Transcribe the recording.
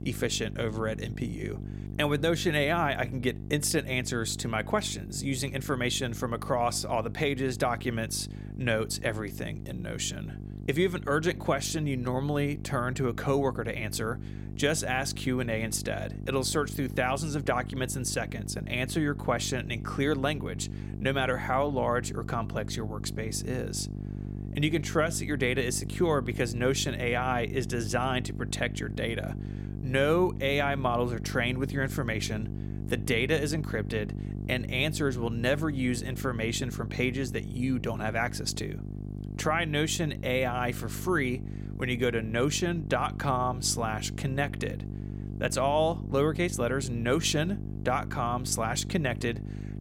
efficient over at MPU. And with Notion AI, I can get instant answers to my questions using information from across all the pages, documents, notes, everything in Notion. If you have an urgent question you normally turn to a coworker to answer, just ask Q&A instead. It'll search through thousands of documents in seconds and answer your question in clear language, no matter how large or complex your workspace is. And you can trust that your data is secure because Notion AI is designed to protect your data. No AI models are trained with your information, the data is encrypted, and answers will never use information from pages that you don't have access to try notion ai for free when you go to notion.com slash connected that's all lowercase letters notion.com slash connected